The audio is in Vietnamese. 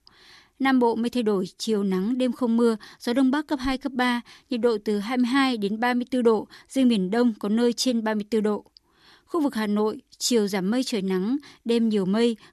Nam Bộ mây thay đổi, chiều nắng đêm không mưa, gió đông bắc cấp 2 cấp 3, nhiệt độ từ 22 đến 34 độ, riêng miền Đông có nơi trên 34 độ. Khu vực Hà Nội, chiều giảm mây trời nắng, đêm nhiều mây,